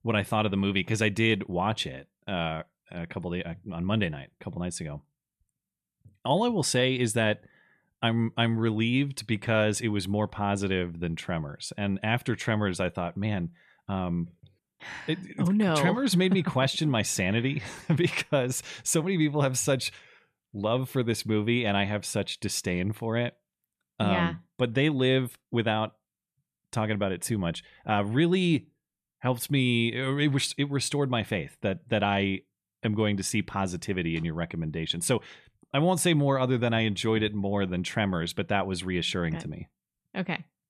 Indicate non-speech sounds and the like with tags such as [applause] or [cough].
what I thought of the movie cuz I did watch it uh, a couple of, uh, on Monday night a couple nights ago all I will say is that I'm, I'm relieved because it was more positive than Tremors. And after Tremors, I thought, man, um, it, oh, no, Tremors made me question [laughs] my sanity because so many people have such love for this movie, and I have such disdain for it. Yeah. Um, but they live without talking about it too much. Uh, really helped me. It it restored my faith that that I am going to see positivity in your recommendation. So. I won't say more other than I enjoyed it more than Tremors, but that was reassuring okay. to me. Okay.